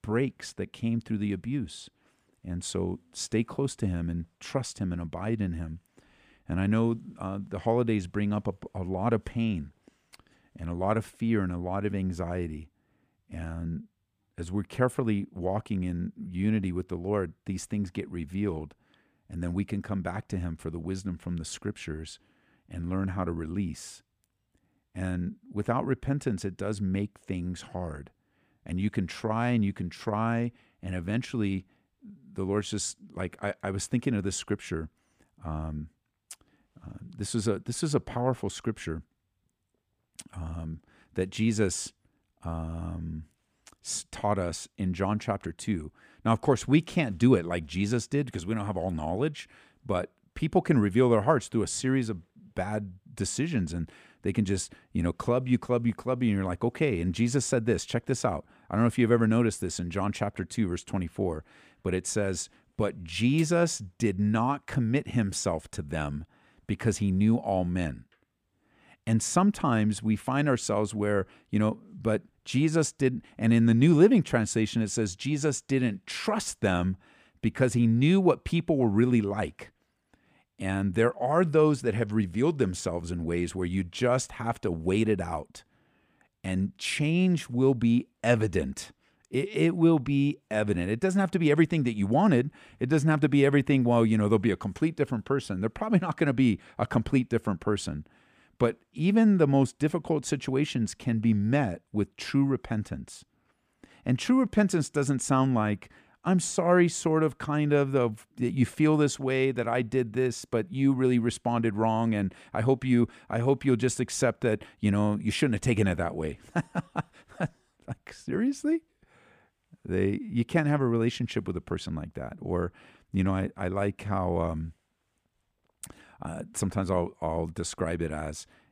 breaks that came through the abuse. And so, stay close to Him and trust Him and abide in Him. And I know uh, the holidays bring up a, a lot of pain and a lot of fear and a lot of anxiety, and as we're carefully walking in unity with the lord these things get revealed and then we can come back to him for the wisdom from the scriptures and learn how to release and without repentance it does make things hard and you can try and you can try and eventually the lord's just like i, I was thinking of this scripture um, uh, this is a this is a powerful scripture um, that jesus um, Taught us in John chapter 2. Now, of course, we can't do it like Jesus did because we don't have all knowledge, but people can reveal their hearts through a series of bad decisions and they can just, you know, club you, club you, club you, and you're like, okay. And Jesus said this, check this out. I don't know if you've ever noticed this in John chapter 2, verse 24, but it says, But Jesus did not commit himself to them because he knew all men. And sometimes we find ourselves where, you know, But Jesus didn't, and in the New Living Translation, it says Jesus didn't trust them because he knew what people were really like. And there are those that have revealed themselves in ways where you just have to wait it out. And change will be evident. It it will be evident. It doesn't have to be everything that you wanted, it doesn't have to be everything, well, you know, they'll be a complete different person. They're probably not going to be a complete different person. But even the most difficult situations can be met with true repentance, and true repentance doesn't sound like "I'm sorry," sort of, kind of. That you feel this way, that I did this, but you really responded wrong, and I hope you. I hope you'll just accept that. You know, you shouldn't have taken it that way. like seriously, they. You can't have a relationship with a person like that. Or, you know, I. I like how. um uh, sometimes I'll, I'll describe it as,